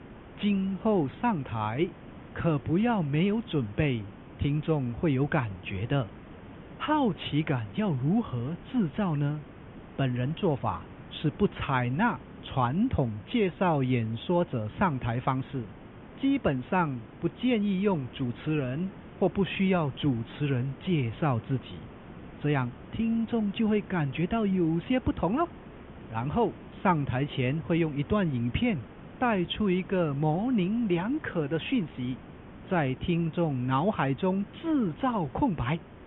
今后上台可不要没有准备，听众会有感觉的。好奇感要如何制造呢？本人做法是不采纳传统介绍演说者上台方式，基本上不建议用主持人或不需要主持人介绍自己。这样，听众就会感觉到有些不同了。然后上台前会用一段影片带出一个模棱两可的讯息，在听众脑海中制造空白